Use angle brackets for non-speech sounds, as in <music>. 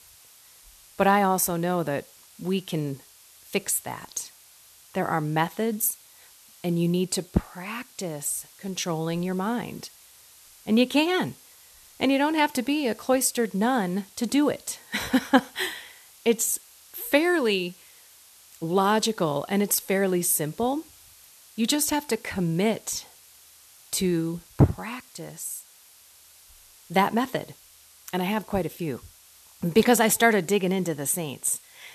But I also know that we can fix that. There are methods, and you need to practice controlling your mind. And you can. And you don't have to be a cloistered nun to do it. <laughs> it's fairly logical and it's fairly simple. You just have to commit to practice that method, and I have quite a few because I started digging into the saints